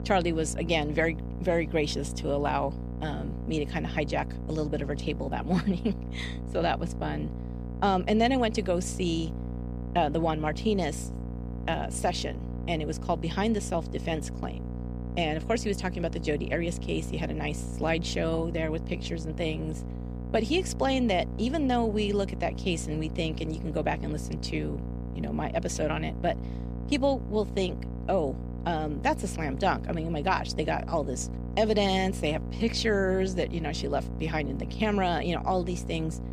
Charlie was again very, very gracious to allow um, me to kind of hijack a little bit of her table that morning, so that was fun. Um, and then I went to go see uh, the Juan Martinez uh, session, and it was called "Behind the Self Defense Claim." And of course, he was talking about the Jody Arias case. He had a nice slideshow there with pictures and things, but he explained that even though we look at that case and we think, and you can go back and listen to, you know, my episode on it, but people will think, oh. Um, that's a slam dunk. I mean, oh my gosh, they got all this evidence, they have pictures that you know she left behind in the camera, you know all these things,